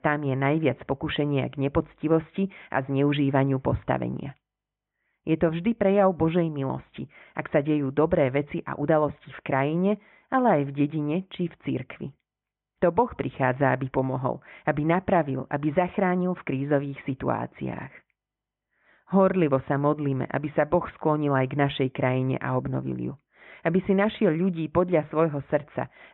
tam je najviac pokušenia k nepoctivosti a zneužívaniu postavenia. Je to vždy prejav Božej milosti, ak sa dejú dobré veci a udalosti v krajine, ale aj v dedine či v cirkvi. To Boh prichádza, aby pomohol, aby napravil, aby zachránil v krízových situáciách. Horlivo sa modlíme, aby sa Boh sklonil aj k našej krajine a obnovil ju. Aby si našiel ľudí podľa svojho srdca,